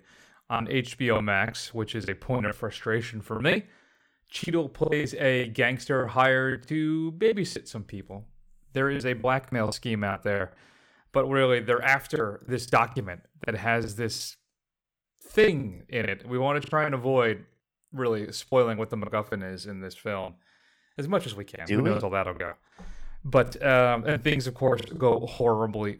on HBO Max, which is a point of frustration for me. Cheadle plays a gangster hired to babysit some people there is a blackmail scheme out there but really they're after this document that has this thing in it we want to try and avoid really spoiling what the macguffin is in this film as much as we can do who we? knows how that'll go but um, and things of course go horribly